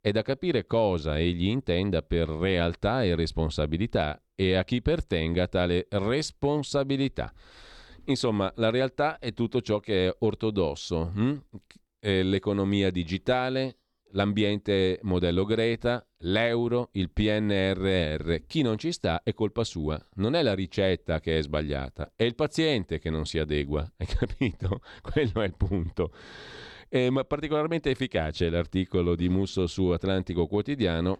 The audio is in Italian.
è da capire cosa egli intenda per realtà e responsabilità, e a chi pertenga tale responsabilità. Insomma, la realtà è tutto ciò che è ortodosso, hm? è l'economia digitale, l'ambiente modello Greta, l'euro, il PNRR, chi non ci sta è colpa sua, non è la ricetta che è sbagliata, è il paziente che non si adegua, hai capito? Quello è il punto. Ma particolarmente efficace l'articolo di Musso su Atlantico Quotidiano,